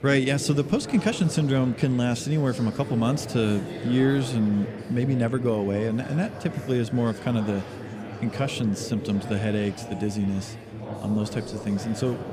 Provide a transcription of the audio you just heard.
Right. Yeah. So the post-concussion syndrome can last anywhere from a couple months to years, and maybe never go away. And and that typically is more of kind of the concussion symptoms, the headaches, the dizziness, um, those types of things. And so